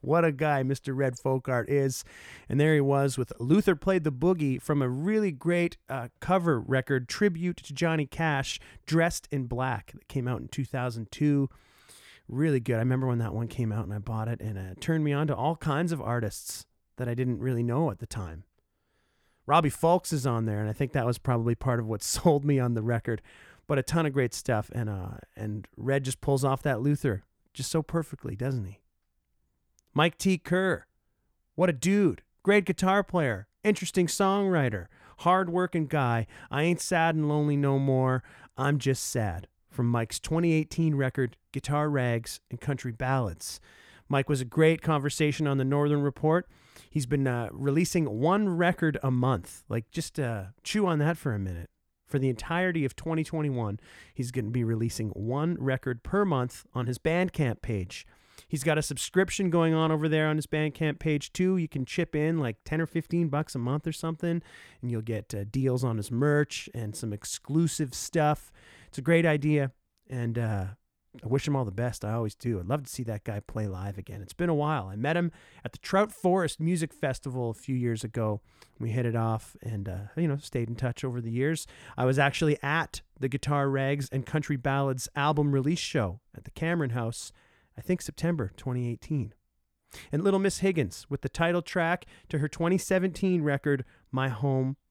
what a guy mr red folk is and there he was with luther played the boogie from a really great uh, cover record tribute to johnny cash dressed in black that came out in 2002 really good i remember when that one came out and i bought it and it uh, turned me on to all kinds of artists that i didn't really know at the time robbie Fulks is on there and i think that was probably part of what sold me on the record but a ton of great stuff and uh and red just pulls off that luther just so perfectly doesn't he mike t kerr what a dude great guitar player interesting songwriter hard working guy i ain't sad and lonely no more i'm just sad from mike's 2018 record guitar rags and country ballads Mike was a great conversation on the Northern Report. He's been uh, releasing one record a month. Like just uh chew on that for a minute. For the entirety of 2021, he's going to be releasing one record per month on his Bandcamp page. He's got a subscription going on over there on his Bandcamp page too. You can chip in like 10 or 15 bucks a month or something and you'll get uh, deals on his merch and some exclusive stuff. It's a great idea and uh I wish him all the best. I always do. I'd love to see that guy play live again. It's been a while. I met him at the Trout Forest Music Festival a few years ago. We hit it off, and uh, you know, stayed in touch over the years. I was actually at the Guitar Rags and Country Ballads album release show at the Cameron House. I think September 2018. And Little Miss Higgins with the title track to her 2017 record, My Home,